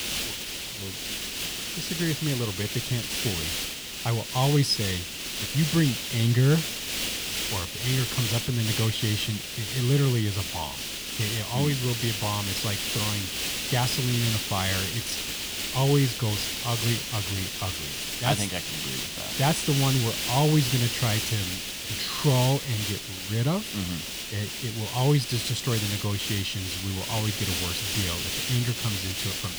will, will disagree with me a little bit. They can't fully. I will always say, if you bring anger or if anger comes up in the negotiation it, it literally is a bomb okay it always mm-hmm. will be a bomb it's like throwing gasoline in a fire it's always goes ugly ugly ugly that's, i think i can agree with that that's the one we're always going to try to control and get rid of mm-hmm. it, it will always just destroy the negotiations we will always get a worse deal if anger comes into it from